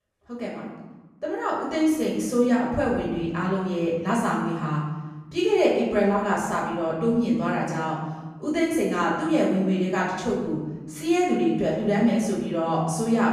ဟုတ်ကဲ့ပါ။တမရဦးသိန်းစိန်အစိုးရအဖွဲ့ဝင်တွေအလုံးရဲ့လစာငွေဟာပြီးခဲ့တဲ့ဧပြီလကစပြီးတော့တိုးမြင့်သွားတာကြောင့်ဦးသ so so ိန်းစိန်ကသူ့ရဲ့ဝင်ငွေတွေကတချို့ကိုစီးရဲသူတွေအတွက်လှူဒန်းပေးဆိုပြီးတော့အစိုးရအ